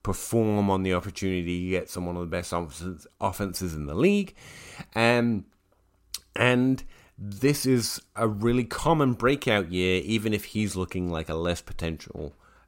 perform on the opportunity to get some one of the best offenses, offenses in the league. Um, and this is a really common breakout year, even if he's looking like a less potential